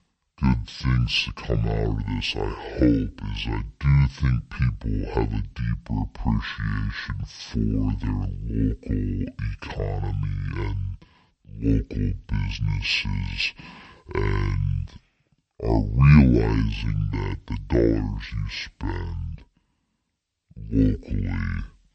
good things to come out of this, I hope, is I do think people have a deeper appreciation for their local economy and local businesses, and are realizing that the dollars you spend locally